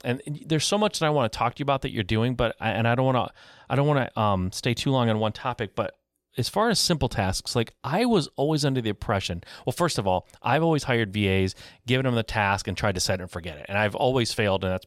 and there's so much that I want to talk to you about that you're doing. But I, and I don't want to I don't want to um, stay too long on one topic, but. As far as simple tasks, like I was always under the impression. Well, first of all, I've always hired VAs, given them the task, and tried to set it and forget it. And I've always failed, and that's